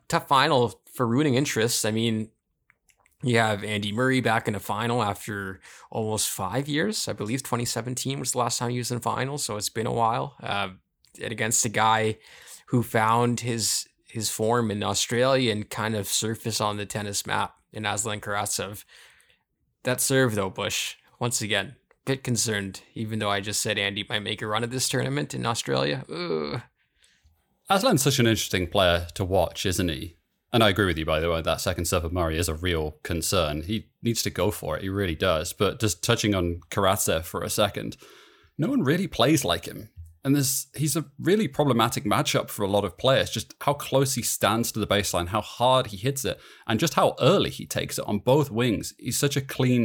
tough final for rooting interests. I mean, you have Andy Murray back in a final after almost five years. I believe 2017 was the last time he was in final. So it's been a while. And uh, against a guy. Who found his his form in Australia and kind of surface on the tennis map in Aslan Karatsev? That serve, though, Bush, once again, a bit concerned, even though I just said Andy might make a run of this tournament in Australia. Ugh. Aslan's such an interesting player to watch, isn't he? And I agree with you, by the way, that second serve of Murray is a real concern. He needs to go for it, he really does. But just touching on Karatsev for a second, no one really plays like him. And there's, hes a really problematic matchup for a lot of players. Just how close he stands to the baseline, how hard he hits it, and just how early he takes it on both wings. He's such a clean